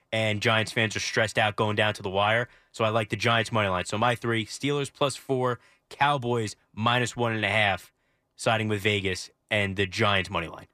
and Giants fans are stressed out going down to the wire. So I like the Giants money line. So my three Steelers plus four. Cowboys minus one and a half, siding with Vegas, and the Giants money line.